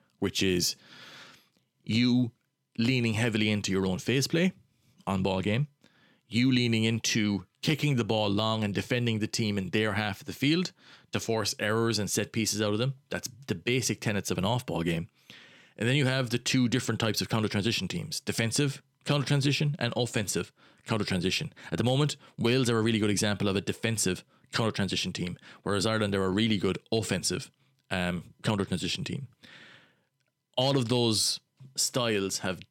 which is you leaning heavily into your own face play on-ball game, you leaning into. Kicking the ball long and defending the team in their half of the field to force errors and set pieces out of them. That's the basic tenets of an off ball game. And then you have the two different types of counter transition teams defensive counter transition and offensive counter transition. At the moment, Wales are a really good example of a defensive counter transition team, whereas Ireland are a really good offensive um, counter transition team. All of those styles have